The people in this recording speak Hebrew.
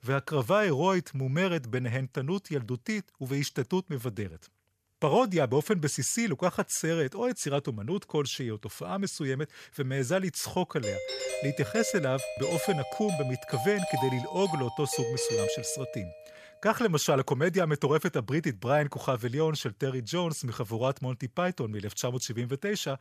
והקרבה הירואית מומרת בנהנתנות ילדותית ובהשתתות מבדרת. פרודיה באופן בסיסי לוקחת סרט או יצירת אומנות כלשהי או תופעה מסוימת ומעיזה לצחוק עליה, להתייחס אליו באופן עקום במתכוון כדי ללעוג לאותו סוג מסוים של סרטים. כך למשל הקומדיה המטורפת הבריטית בריין כוכב עליון של טרי ג'ונס מחבורת מונטי פייתון מ-1979